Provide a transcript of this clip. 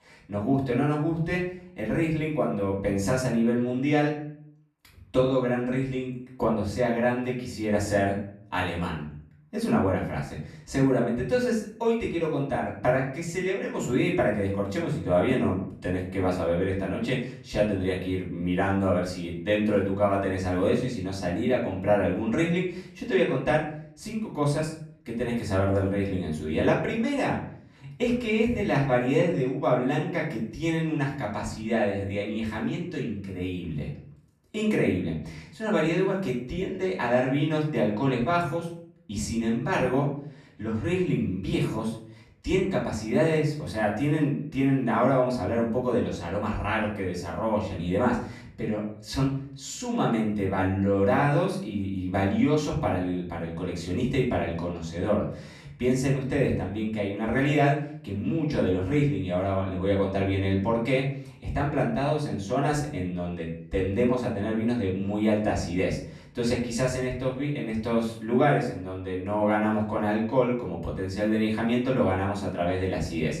nos guste o no nos guste, el Riesling cuando pensás a nivel mundial, todo gran Riesling cuando sea grande quisiera ser alemán. Es una buena frase, seguramente. Entonces, hoy te quiero contar, para que celebremos su día y para que descorchemos, si todavía no tenés que vas a beber esta noche, ya tendrías que ir mirando a ver si dentro de tu cava tenés algo de eso y si no salir a comprar algún Riesling. Yo te voy a contar cinco cosas que tenés que saber del Riesling en su día. La primera es que es de las variedades de uva blanca que tienen unas capacidades de añejamiento increíble. Increíble. Es una variedad de uva que tiende a dar vinos de alcoholes bajos, y sin embargo, los Riesling viejos tienen capacidades, o sea, tienen, tienen, ahora vamos a hablar un poco de los aromas raros que desarrollan y demás, pero son sumamente valorados y, y valiosos para el, para el coleccionista y para el conocedor. Piensen ustedes también que hay una realidad, que muchos de los Riesling, y ahora les voy a contar bien el por qué, están plantados en zonas en donde... Tendemos a tener vinos de muy alta acidez. Entonces, quizás en estos, en estos lugares en donde no ganamos con alcohol como potencial de anijamiento, lo ganamos a través de la acidez.